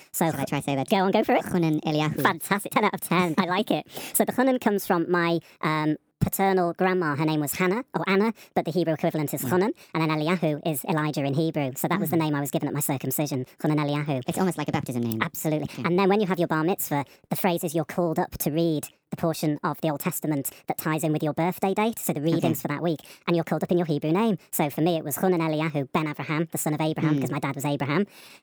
So Shall I try say that. Go on, go for it. Khunan Eliyahu. Fantastic. 10 out of 10. I like it. So the Chunan comes from my. Um, Paternal grandma, her name was Hannah or Anna, but the Hebrew equivalent is Chanan. Yeah. and then Eliyahu is Elijah in Hebrew. So that oh. was the name I was given at my circumcision, Chanan Eliyahu. It's almost like a baptism name. Absolutely. Okay. And then when you have your bar mitzvah, the phrase is you're called up to read. The portion of the Old Testament that ties in with your birthday date, so the readings okay. for that week. And you're called up in your Hebrew name. So for me, it was oh. Hunan Eliyahu, Ben Abraham, the son of Abraham, because mm. my dad was Abraham.